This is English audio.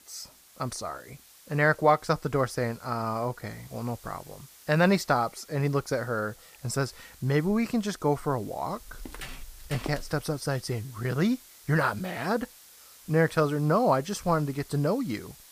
I'm sorry. And Eric walks out the door saying, uh, okay, well no problem. And then he stops and he looks at her and says, Maybe we can just go for a walk? And Cat steps outside saying, Really? You're not mad? And Eric tells her, No, I just wanted to get to know you.